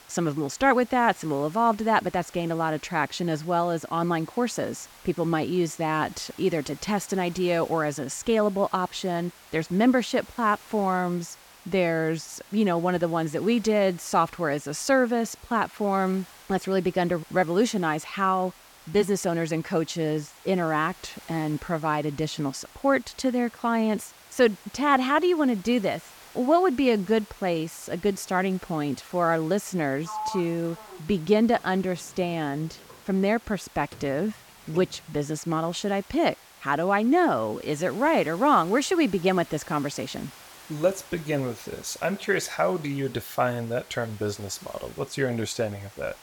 some of them will start with that some will evolve to that but that's gained a lot of traction as well as online courses people might use that either to test an idea or as a scalable option there's membership platforms there's you know one of the ones that we did software as a service platform that's really begun to revolutionize how business owners and coaches interact and provide additional support to their clients so tad how do you want to do this what would be a good place, a good starting point for our listeners to begin to understand from their perspective, which business model should I pick? How do I know is it right or wrong? Where should we begin with this conversation? Let's begin with this. I'm curious, how do you define that term business model? What's your understanding of that